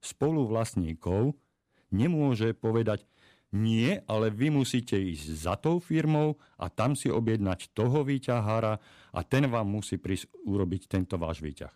spoluvlastníkov, nemôže povedať nie, ale vy musíte ísť za tou firmou a tam si objednať toho výťahára a ten vám musí prísť urobiť tento váš výťah.